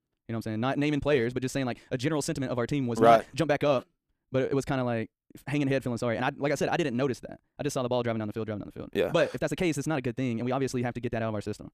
you know what i'm saying not naming players but just saying like a general sentiment of our team was right not jump back up but it was kind of like hanging head feeling sorry and i like i said i didn't notice that i just saw the ball driving down the field driving down the field yeah but if that's the case it's not a good thing and we obviously have to get that out of our system